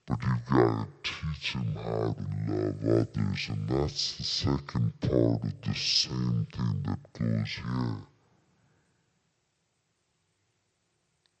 but you've got to teach him how to love others. And that's the second part of the same thing that goes here.